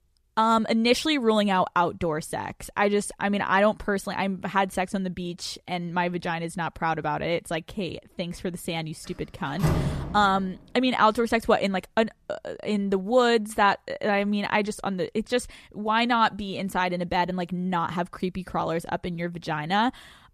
Um, initially ruling out outdoor sex i just i mean i don't personally i've had sex on the beach and my vagina is not proud about it it's like hey thanks for the sand you stupid cunt um i mean outdoor sex what in like an, uh, in the woods that i mean i just on the it's just why not be inside in a bed and like not have creepy crawlers up in your vagina